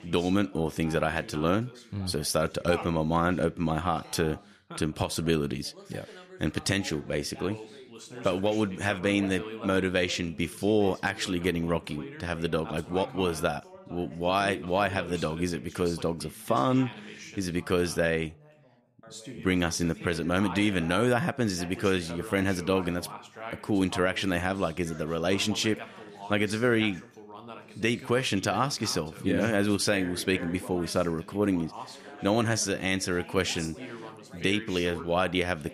dormant or things that I had to learn. Mm. So, it started to open my mind, open my heart to to possibilities yeah, and potential, basically. But what would have been the motivation before actually getting Rocky to have the dog? Like, what was that? Well, why, why have the dog? Is it because dogs are fun? Is it because they bring us in the present moment? Do you even know that happens? Is it because your friend has a dog and that's a cool interaction they have? Like, is it the relationship? Like, it's a very deep question to ask yourself. You yeah. know, as we were saying, we were speaking before we started recording is no one has to answer a question deeply as why do you have the